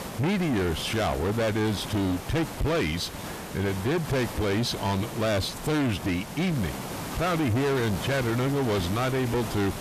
meteor shower that is to take place and it did take place on last Thursday evening. Cloudy here in Chattanooga was not able to